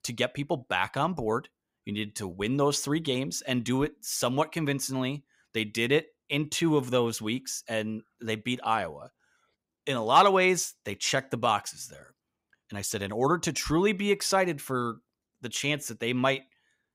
to get people back on board you needed to win those three games and do it somewhat convincingly they did it in two of those weeks and they beat Iowa in a lot of ways, they checked the boxes there. And I said, in order to truly be excited for the chance that they might